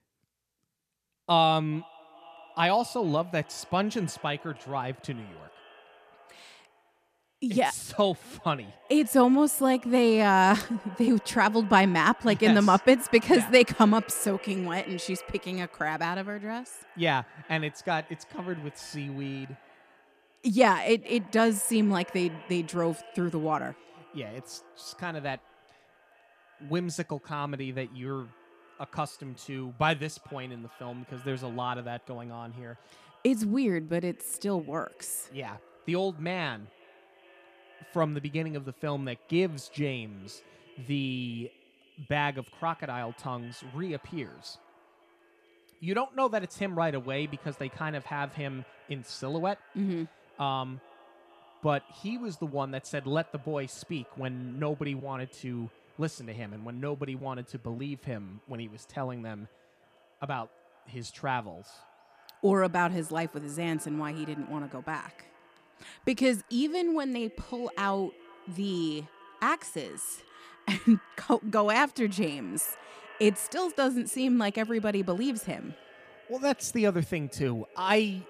I also love that Sponge and Spiker drive to New York. Yes yeah. so funny. It's almost like they uh, they traveled by map like yes. in the Muppets because yeah. they come up soaking wet and she's picking a crab out of her dress. Yeah and it's got it's covered with seaweed. Yeah, it it does seem like they, they drove through the water. Yeah, it's just kind of that whimsical comedy that you're accustomed to by this point in the film because there's a lot of that going on here. It's weird, but it still works. Yeah. The old man from the beginning of the film that gives James the bag of crocodile tongues reappears. You don't know that it's him right away because they kind of have him in silhouette. Mm-hmm um but he was the one that said let the boy speak when nobody wanted to listen to him and when nobody wanted to believe him when he was telling them about his travels or about his life with his aunts and why he didn't want to go back because even when they pull out the axes and go after James it still doesn't seem like everybody believes him well, that's the other thing, too. I,